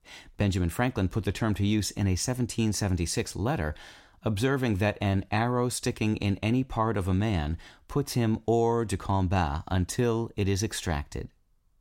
Benjamin Franklin put the term to use in a 1776 letter, observing that an arrow sticking in any part of a man puts him hors de combat until it is extracted.